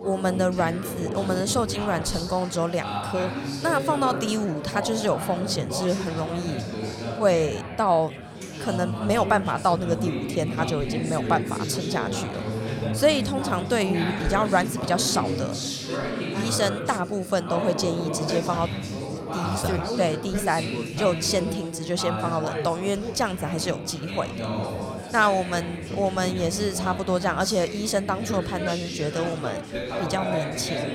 我们的卵子，我们的受精卵成功只有两颗，那放到第五，它就是有风险，是很容易会到可能没有办法到那个第五天，它就已经没有办法撑下去了。所以通常对于比较卵子比较少的医生，大部分都会建议直接放到 D3, 第三，对，第三就先停止，就先放到冷冻，因为这样子还是有机会的。那我们我们也是差不多这样，而且医生当初的判断是觉得我们比较年轻